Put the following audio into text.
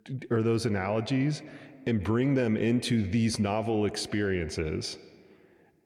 or those analogies and bring them into these novel experiences.